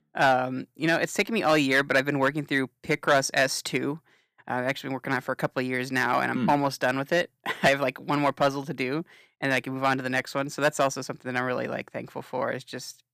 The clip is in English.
Um, you know, it's taken me all year, but I've been working through Picross S2. I've actually been working on it for a couple of years now, and I'm mm. almost done with it. I have like one more puzzle to do, and then I can move on to the next one. So that's also something that I'm really like thankful for is just